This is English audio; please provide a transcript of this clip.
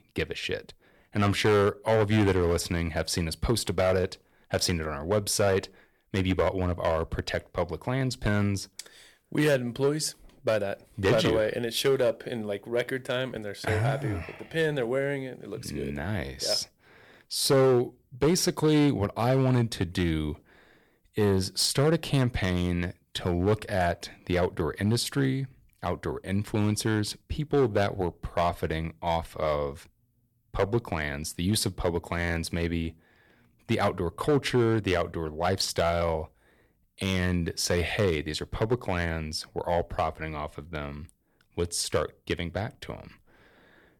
Give a Shit. And I'm sure all of you that are listening have seen us post about it, have seen it on our website. Maybe you bought one of our Protect Public Lands pins. We had employees buy that. Did by you? the way, and it showed up in like record time, and they're so oh. happy with the pin. They're wearing it. It looks good. Nice. Yeah. So. Basically, what I wanted to do is start a campaign to look at the outdoor industry, outdoor influencers, people that were profiting off of public lands, the use of public lands, maybe the outdoor culture, the outdoor lifestyle, and say, hey, these are public lands. We're all profiting off of them. Let's start giving back to them.